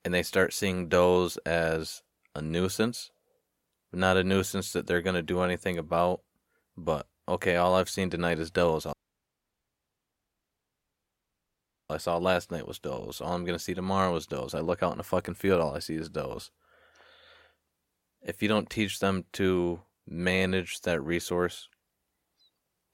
and they start seeing does as a nuisance not a nuisance that they're going to do anything about but okay all i've seen tonight is does all i saw last night was does all i'm going to see tomorrow is does i look out in the fucking field all i see is does if you don't teach them to manage that resource